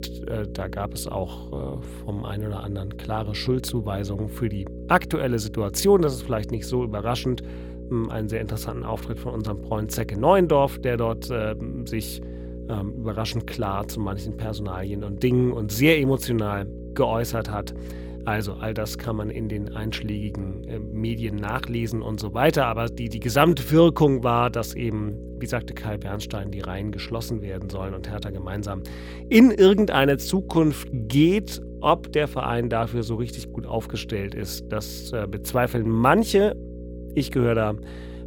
da gab es auch vom einen oder anderen klare Schuldzuweisungen für die aktuelle Situation. Das ist vielleicht nicht so überraschend. Einen sehr interessanten Auftritt von unserem Freund Zecke Neuendorf, der dort sich. Äh, überraschend klar zu manchen Personalien und Dingen und sehr emotional geäußert hat. Also, all das kann man in den einschlägigen äh, Medien nachlesen und so weiter. Aber die, die Gesamtwirkung war, dass eben, wie sagte Kai Bernstein, die Reihen geschlossen werden sollen und Hertha gemeinsam in irgendeine Zukunft geht. Ob der Verein dafür so richtig gut aufgestellt ist, das äh, bezweifeln manche. Ich gehöre da.